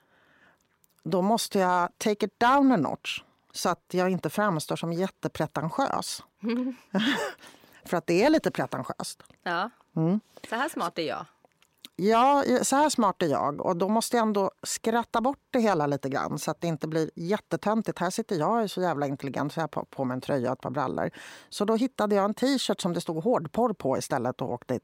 Då måste jag take it down a notch så att jag inte framstår som jättepretentiös. Mm. För att det är lite pretentiöst. Ja. Mm. Så här smart är jag. Ja, så här smart är jag. Och då måste jag ändå skratta bort det hela lite grann så att det inte blir jättetöntigt. Här sitter jag är så jävla intelligent så jag har på mig en tröja och ett par brallor. Så då hittade jag en t-shirt som det stod hårdporr på istället och åkte